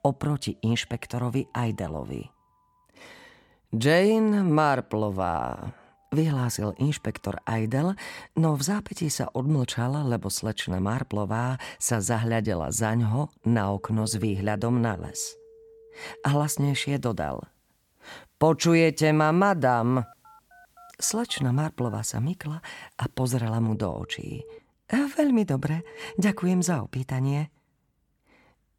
oproti inšpektorovi Eidelovi. Jane Marplová vyhlásil inšpektor Aidel, no v zápetí sa odmlčala, lebo slečna Marplová sa zahľadela za ňoho na okno s výhľadom na les. A hlasnejšie dodal. Počujete ma, madam? Slečna Marplová sa mykla a pozrela mu do očí. Veľmi dobre, ďakujem za opýtanie.